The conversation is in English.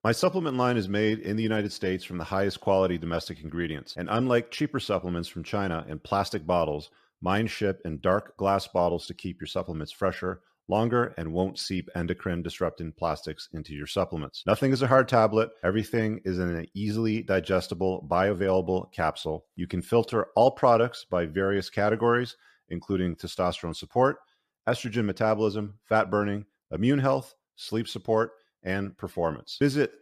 My supplement line is made in the United States from the highest quality domestic ingredients. And unlike cheaper supplements from China and plastic bottles, Mind ship in dark glass bottles to keep your supplements fresher, longer, and won't seep endocrine disrupting plastics into your supplements. Nothing is a hard tablet. Everything is in an easily digestible, bioavailable capsule. You can filter all products by various categories, including testosterone support, estrogen metabolism, fat burning, immune health, sleep support, and performance. Visit